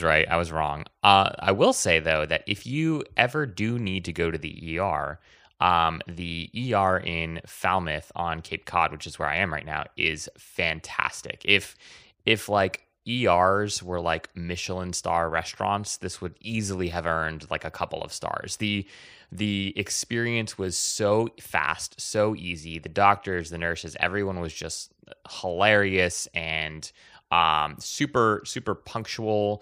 right. I was wrong. Uh, I will say though that if you ever do need to go to the ER, um, the ER in Falmouth on Cape Cod, which is where I am right now, is fantastic. If, if like ERs were like Michelin star restaurants, this would easily have earned like a couple of stars. the The experience was so fast, so easy. The doctors, the nurses, everyone was just hilarious and. Um, super, super punctual